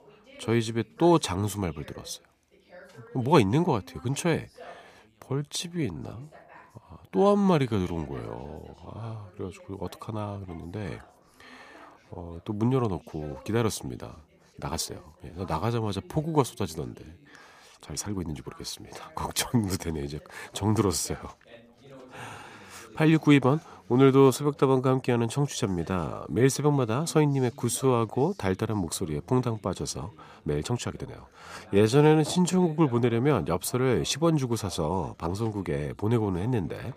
저희 집에 또 장수말벌 들어왔어요 뭐가 있는 것 같아요 근처에 벌집이 있나? 또한 마리가 들어온 거예요. 아, 그래가지고, 어떡하나, 그랬는데, 어, 또문 열어놓고 기다렸습니다. 나갔어요. 예, 나가자마자 폭우가 쏟아지던데, 잘 살고 있는지 모르겠습니다. 걱정도 되네. 이제, 정 들었어요. 8692번 오늘도 새벽다방과 함께하는 청취자입니다. 매일 새벽마다 서인님의 구수하고 달달한 목소리에 풍당 빠져서 매일 청취하게 되네요. 예전에는 신청곡을 보내려면 엽서를 10원 주고 사서 방송국에 보내고는 했는데